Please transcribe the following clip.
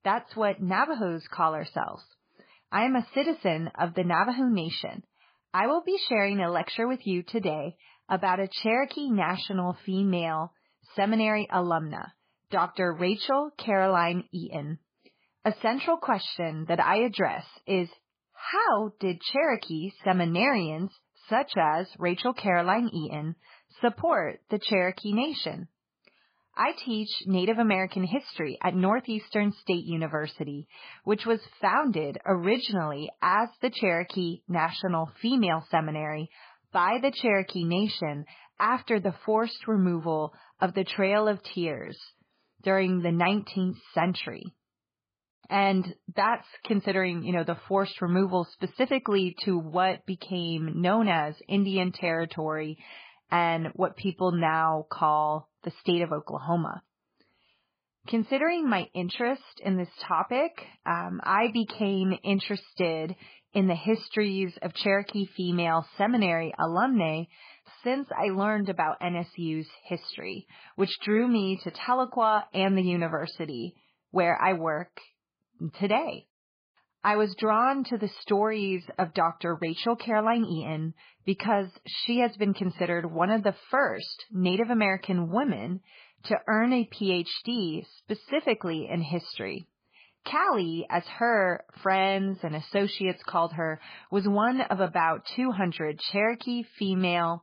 That's what Navajos call ourselves. I am a citizen of the Navajo Nation. I will be sharing a lecture with you today about a Cherokee National Female Seminary alumna, Dr. Rachel Caroline Eaton. A central question that I address is, how did Cherokee seminarians such as Rachel Caroline Eaton support the Cherokee Nation? I teach Native American history at Northeastern State University, which was founded originally as the Cherokee National Female Seminary by the Cherokee Nation after the forced removal of the Trail of Tears during the 19th century. And that's considering, you know, the forced removal specifically to what became known as Indian territory and what people now call the state of Oklahoma. Considering my interest in this topic, um, I became interested in the histories of Cherokee female seminary alumni since I learned about NSU's history, which drew me to Tahlequah and the university where I work. Today, I was drawn to the stories of Dr. Rachel Caroline Eaton because she has been considered one of the first Native American women to earn a PhD specifically in history. Callie, as her friends and associates called her, was one of about 200 Cherokee female